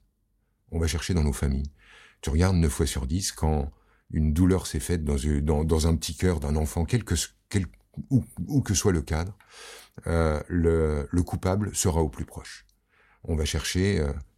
On va chercher dans nos familles. Tu regardes neuf fois sur dix quand une douleur s'est faite dans, dans, dans un petit cœur d'un enfant, quel que, quel, où, où que soit le cadre, euh, le, le coupable sera au plus proche. On va chercher euh,